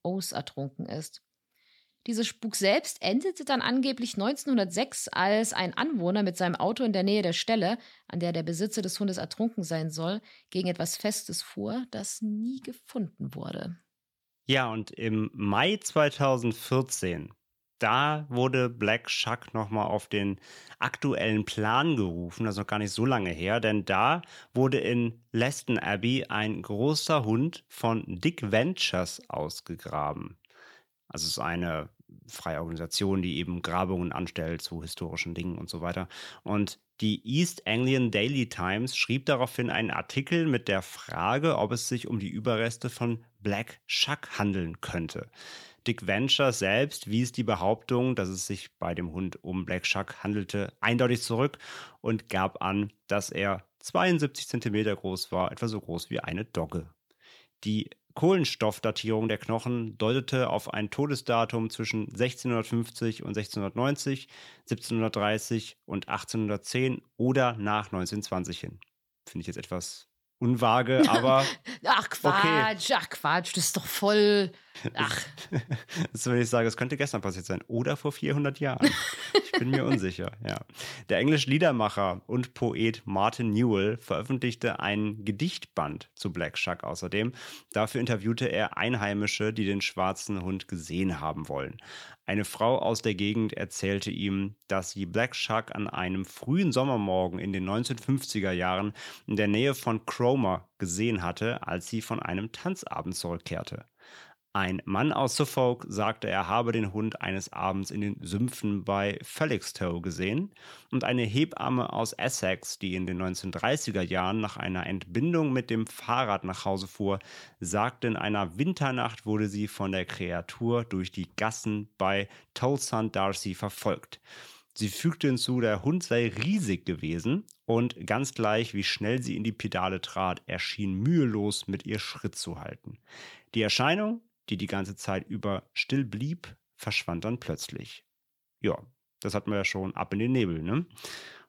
Ouse ertrunken ist. Dieser Spuk selbst endete dann angeblich 1906 als ein Anwohner mit seinem Auto in der Nähe der Stelle, an der der Besitzer des Hundes ertrunken sein soll, gegen etwas Festes fuhr, das nie gefunden wurde. Ja, und im Mai 2014, da wurde Black Shuck nochmal auf den aktuellen Plan gerufen. Das ist noch gar nicht so lange her, denn da wurde in Leston Abbey ein großer Hund von Dick Ventures ausgegraben. Also es ist eine freie Organisation, die eben Grabungen anstellt zu historischen Dingen und so weiter. Und die East Anglian Daily Times schrieb daraufhin einen Artikel mit der Frage, ob es sich um die Überreste von Black Shuck handeln könnte. Dick Venture selbst wies die Behauptung, dass es sich bei dem Hund um Black Shuck handelte, eindeutig zurück und gab an, dass er 72 Zentimeter groß war, etwa so groß wie eine Dogge. Die... Kohlenstoffdatierung der Knochen deutete auf ein Todesdatum zwischen 1650 und 1690, 1730 und 1810 oder nach 1920 hin. Finde ich jetzt etwas unvage, aber. Ach Quatsch, okay. ach Quatsch, das ist doch voll. Ach, das, das, Wenn ich sage, es könnte gestern passiert sein oder vor 400 Jahren. Ich bin mir unsicher. Ja. Der englische Liedermacher und Poet Martin Newell veröffentlichte ein Gedichtband zu Black Shark. Außerdem dafür interviewte er Einheimische, die den schwarzen Hund gesehen haben wollen. Eine Frau aus der Gegend erzählte ihm, dass sie Black Shark an einem frühen Sommermorgen in den 1950er Jahren in der Nähe von Cromer gesehen hatte, als sie von einem Tanzabend zurückkehrte. Ein Mann aus Suffolk sagte, er habe den Hund eines Abends in den Sümpfen bei Felixstowe gesehen. Und eine Hebamme aus Essex, die in den 1930er Jahren nach einer Entbindung mit dem Fahrrad nach Hause fuhr, sagte, in einer Winternacht wurde sie von der Kreatur durch die Gassen bei Towson Darcy verfolgt. Sie fügte hinzu, der Hund sei riesig gewesen und ganz gleich, wie schnell sie in die Pedale trat, erschien mühelos mit ihr Schritt zu halten. Die Erscheinung? Die, die ganze Zeit über still blieb, verschwand dann plötzlich. Ja, das hat man ja schon ab in den Nebel, ne?